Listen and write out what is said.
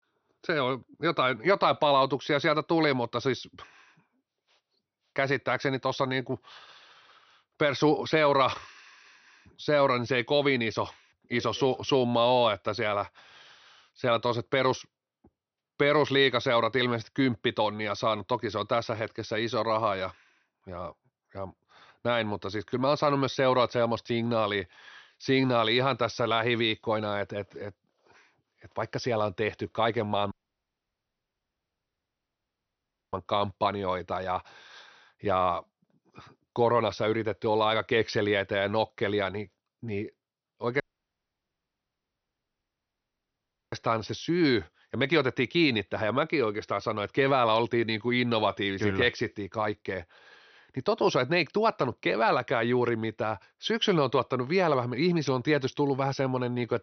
Se on jotain, jotain palautuksia sieltä tuli, mutta siis käsittääkseni tuossa niin seura, seura, niin se ei kovin iso Iso summa on, että siellä, siellä toiset perus, perusliikaseurat ilmeisesti kymppitonnia saanut, toki se on tässä hetkessä iso raha ja, ja, ja näin, mutta siis kyllä mä oon saanut myös seuraa semmoista signaalia, signaalia ihan tässä lähiviikkoina, että, että, että vaikka siellä on tehty kaiken maailman kampanjoita ja, ja koronassa yritetty olla aika kekseliäitä ja nokkelia, niin, niin oikeastaan se syy, ja mekin otettiin kiinni tähän ja mäkin oikeastaan sanoin, että keväällä oltiin niin kuin innovatiivisia, Kyllä. keksittiin kaikkea. Niin totuus on, että ne ei tuottanut keväälläkään juuri mitään. Syksyllä ne on tuottanut vielä vähän, ihmisillä on tietysti tullut vähän semmoinen niin kuin,